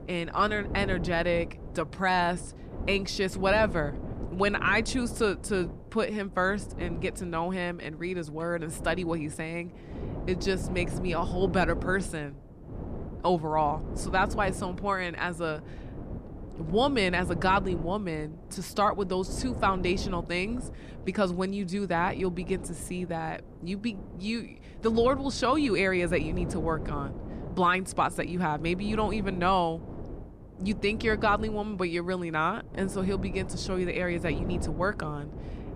and unenergetic, depressed, anxious, whatever. When I choose to to put him first and get to know him and read his word and study what he's saying, it just makes me a whole better person overall. So that's why it's so important as a woman as a godly woman to start with those two foundational things because when you do that you'll begin to see that you be you the lord will show you areas that you need to work on blind spots that you have maybe you don't even know you think you're a godly woman but you're really not and so he'll begin to show you the areas that you need to work on